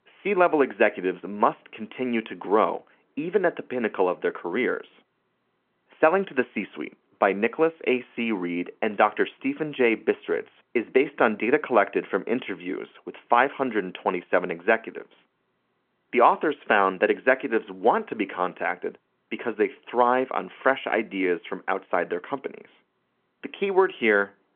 C level executives must continue to grow, even at the pinnacle of their careers. Selling to the C suite by Nicholas A.C. Reed and Dr. Stephen J. Bistritz is based on data collected from interviews with 527 executives. The authors found that executives want to be contacted because they thrive on fresh ideas from outside their companies. The keyword here